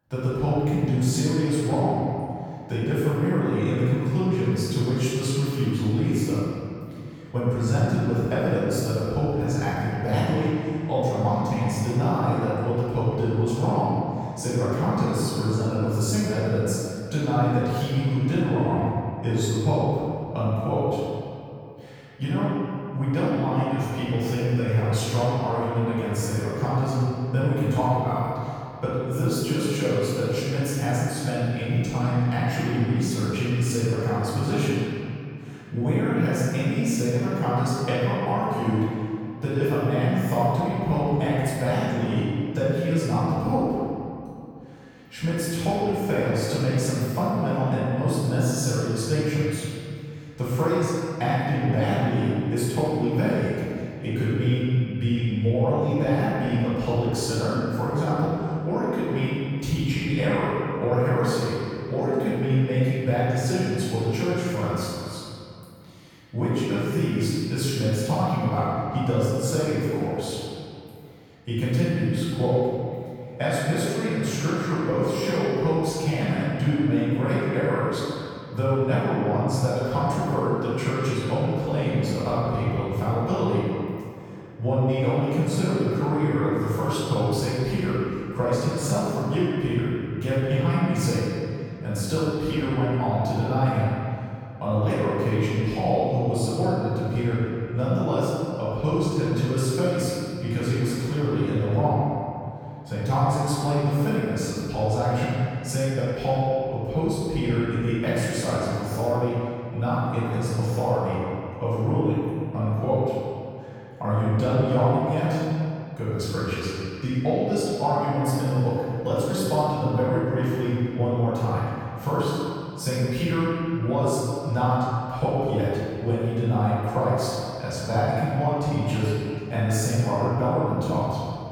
that the Pope can do serious wrong. They differ merely in the conclusions to which this refusal leads them. When presented with evidence that a pope has acted badly, ultramontanes deny that what the pope did was wrong. Sedevacantists, presented with the same evidence, deny that he who did wrong is the pope. Unquote. You know, we don't mind if people think they have a strong argument against state of Then we can talk about it. But this just shows that Schmitz hasn't spent any time actually researching the state of position. Where has any state of ever argued that if a man thought to be pope acts badly, then he is not the pope? Schmitz totally fails to make some fundamental and most necessary distinctions. The phrase. Acting badly is totally vague. It could mean being morally bad, being a public sinner, for example, or it could mean teaching error or heresy, or it could mean making bad decisions for the church, for instance. Which of these is Schmitz talking about? He doesn't say, of course. He continues quote, As history and scripture both show, popes can and do make grave errors. Though never ones that controvert the Church's own claims about papal infallibility. One need only consider the career of the first Pope, St. Peter. Christ himself rebuked Peter, Get behind me, Satan, and still Peter went on to deny him. On a later occasion, Paul, who was subordinate to Peter, nonetheless opposed him to his face because he was clearly in the wrong. St. Thomas explained the fittingness of Paul's action, saying that Paul opposed Peter in the exercise of authority, not in his authority of ruling, unquote. Are you done yawning yet? Goodness gracious. The oldest arguments in the book. Let's respond to them very briefly one more time. First, St. Peter was not Pope yet when he denied Christ, as Vatican I teaches and as St. Robert Bellarmine taught.